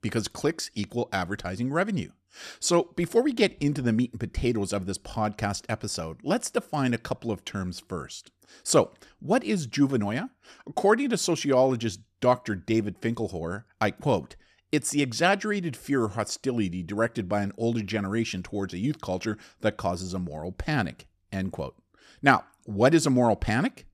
Because clicks equal advertising revenue. So, before we get into the meat and potatoes of this podcast episode, let's define a couple of terms first. So, what is Juvenoia? According to sociologist Dr. David Finkelhor, I quote, it's the exaggerated fear or hostility directed by an older generation towards a youth culture that causes a moral panic, end quote. Now, what is a moral panic?